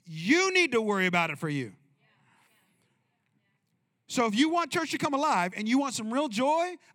you need to worry about it for you. So, if you want church to come alive and you want some real joy,